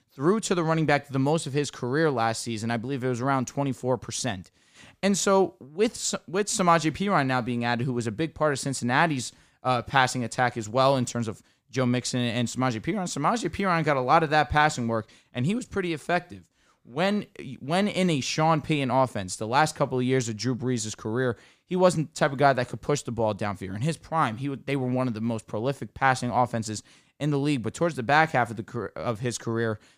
threw to the running back the most of his career last season. I believe it was around 24%. And so, with, with Samaje Piran now being added, who was a big part of Cincinnati's uh, passing attack as well, in terms of Joe Mixon and, and Samaje Piran, Samaje Piran got a lot of that passing work and he was pretty effective. When when in a Sean Payton offense, the last couple of years of Drew Brees' career, he wasn't the type of guy that could push the ball down for you. In his prime, he would, they were one of the most prolific passing offenses in the league. But towards the back half of the of his career,